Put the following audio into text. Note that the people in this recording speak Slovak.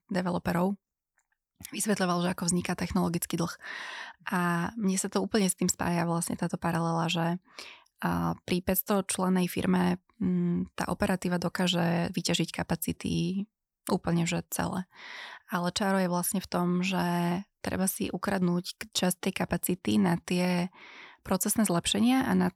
developerov vysvetľoval, že ako vzniká technologický dlh. A mne sa to úplne s tým spája, vlastne táto paralela, že pri 500 členej firme tá operatíva dokáže vyťažiť kapacity úplne že celé. Ale čaro je vlastne v tom, že treba si ukradnúť čas tej kapacity na tie procesné zlepšenia a na